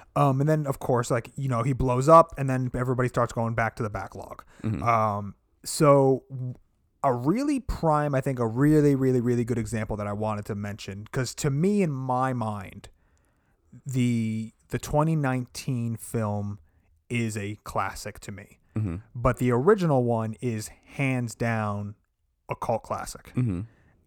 um, and then of course, like you know, he blows up, and then everybody starts going back to the backlog. Mm-hmm. Um, so a really prime, I think, a really, really, really good example that I wanted to mention because to me, in my mind, the the 2019 film is a classic to me, mm-hmm. but the original one is hands down. A cult classic.